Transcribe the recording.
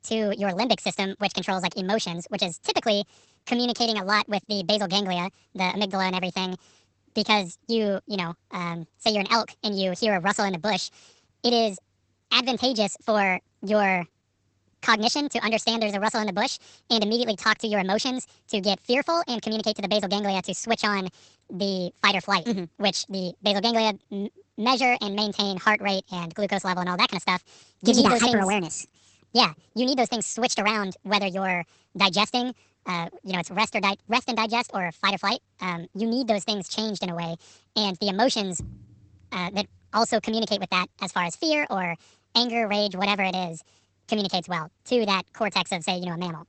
to your limbic system, which controls like emotions, which is typically communicating a lot with the basal ganglia, the amygdala, and everything because you you know um say you're an elk and you hear a rustle in the bush it is advantageous for your cognition to understand there's a rustle in the bush and immediately talk to your emotions to get fearful and communicate to the basal ganglia to switch on the fight or flight mm-hmm. which the basal ganglia m- Measure and maintain heart rate and glucose level and all that kind of stuff gives you, you that hyper things. awareness. Yeah, you need those things switched around. Whether you're digesting, uh you know, it's rest or di- rest and digest or fight or flight. Um, you need those things changed in a way, and the emotions uh, that also communicate with that, as far as fear or. Anger, rage, whatever it is, communicates well to that cortex of say you know a mammal.